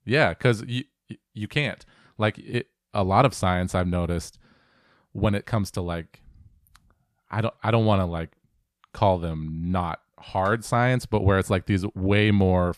Yeah, because you you can't like it, a lot of science. I've noticed when it comes to like, I don't I don't want to like call them not hard science but where it's like these way more